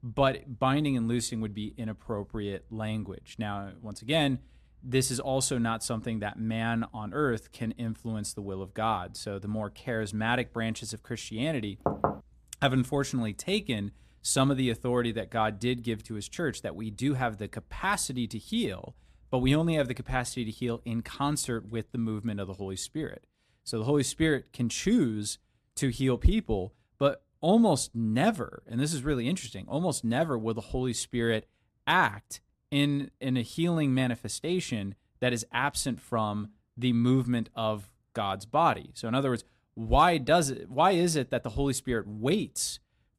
but binding and loosing would be inappropriate language. Now, once again, this is also not something that man on earth can influence the will of God. So the more charismatic branches of Christianity have unfortunately taken some of the authority that god did give to his church that we do have the capacity to heal but we only have the capacity to heal in concert with the movement of the holy spirit so the holy spirit can choose to heal people but almost never and this is really interesting almost never will the holy spirit act in, in a healing manifestation that is absent from the movement of god's body so in other words why does it, why is it that the holy spirit waits